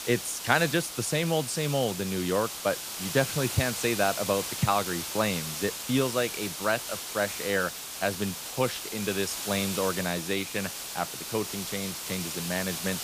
it's kind of just the same old, same old in New York, but you definitely can't say that about the Calgary Flames. It feels like a breath of fresh air has been pushed into this Flames organization after the coaching change, changes in management